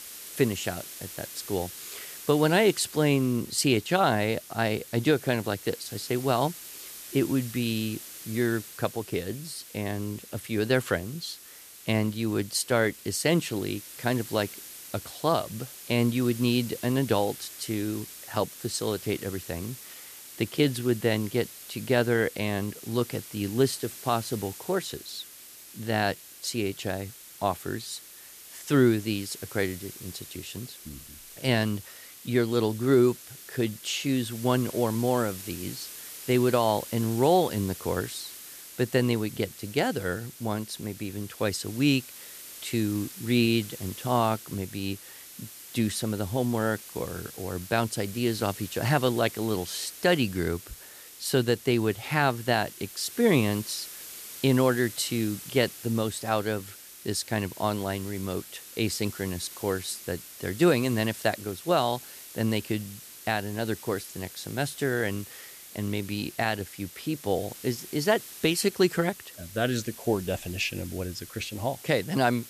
finish out at that school. But when I explain CHI, I, I do it kind of like this I say, well, it would be your couple kids and a few of their friends, and you would start essentially kind of like a club and you would need an adult to help facilitate everything. The kids would then get together and look at the list of possible courses that CHI offers through these accredited institutions. Mm-hmm. And your little group could choose one or more of these. They would all enroll in the course, but then they would get together once maybe even twice a week to read and talk maybe do some of the homework or or bounce ideas off each other have a like a little study group so that they would have that experience in order to get the most out of this kind of online remote asynchronous course that they're doing and then if that goes well then they could add another course the next semester and and maybe add a few people. Is, is that basically correct? Yeah, that is the core definition of what is a Christian hall. Okay, then I'm,